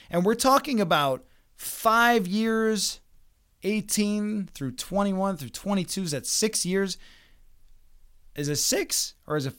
and we're talking about five years, 18 through 21 through 22, is that six years? Is it six or is it